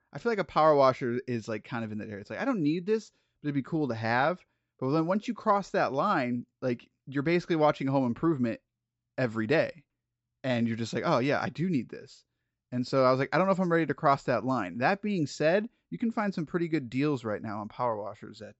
I feel like a power washer is like kind of in that area. It's like, I don't need this, but it'd be cool to have. But then once you cross that line, like, you're basically watching home improvement every day. And you're just like, oh yeah, I do need this. And so I was like, I don't know if I'm ready to cross that line. That being said, you can find some pretty good deals right now on power washers